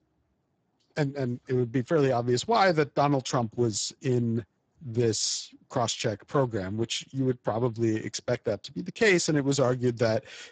and and it would be fairly obvious why that donald trump was in this cross-check program which you would probably expect that to be the case and it was argued that